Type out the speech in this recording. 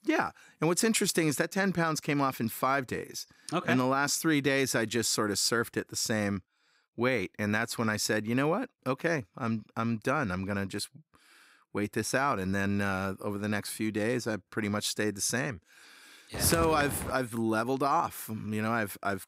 Yeah. And what's interesting is that 10 pounds came off in five days. Okay. And the last three days, I just sort of surfed it the same. Wait, and that's when I said, "You know what? Okay, I'm I'm done. I'm gonna just wait this out, and then uh, over the next few days, I pretty much stayed the same. Yeah. So I've I've leveled off. You know, I've I've